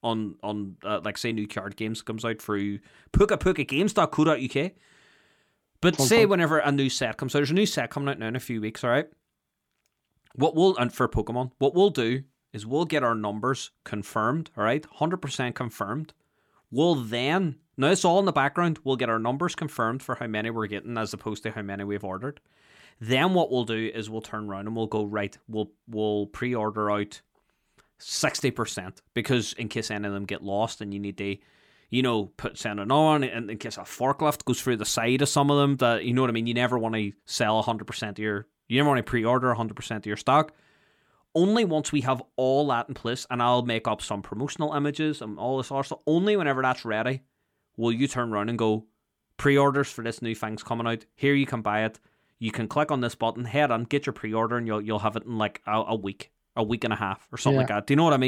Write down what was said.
on on uh, like say new card games comes out through pukapukagames.co.uk. But say whenever a new set comes out, there's a new set coming out now in a few weeks. All right. What we'll and for Pokemon, what we'll do is we'll get our numbers confirmed, all right, hundred percent confirmed. We'll then now it's all in the background. We'll get our numbers confirmed for how many we're getting as opposed to how many we've ordered. Then what we'll do is we'll turn around and we'll go right. We'll we'll pre-order out sixty percent because in case any of them get lost and you need to, you know, put something on, and in case a forklift goes through the side of some of them, that you know what I mean. You never want to sell hundred percent of your. You don't want to pre order 100% of your stock. Only once we have all that in place, and I'll make up some promotional images and all this other stuff, only whenever that's ready will you turn around and go, Pre orders for this new thing's coming out. Here you can buy it. You can click on this button, head on, get your pre order, and you'll, you'll have it in like a, a week, a week and a half, or something yeah. like that. Do you know what I